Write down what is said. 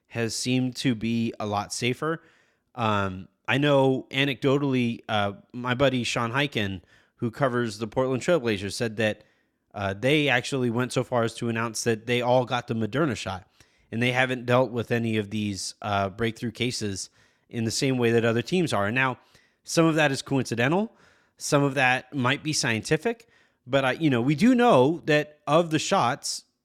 has seemed to be a lot safer um, i know anecdotally uh, my buddy sean heiken who covers the portland trailblazers said that uh, they actually went so far as to announce that they all got the moderna shot and they haven't dealt with any of these uh, breakthrough cases in the same way that other teams are and now some of that is coincidental some of that might be scientific but I, you know, we do know that of the shots,